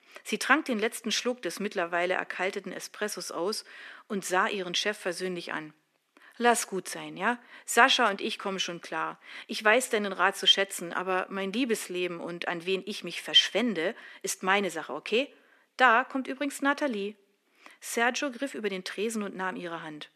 Sie trank den letzten Schluck des mittlerweile erkalteten Espressos aus und sah ihren Chef versöhnlich an. Lass gut sein, ja. Sascha und ich kommen schon klar. Ich weiß deinen Rat zu schätzen, aber mein Liebesleben und an wen ich mich verschwende, ist meine Sache, okay? Da kommt übrigens Natalie. Sergio griff über den Tresen und nahm ihre Hand.